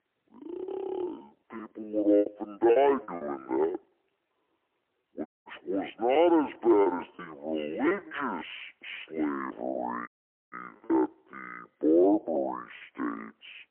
people would often die doing that which was not as bad as the religious slavery that the Barbary states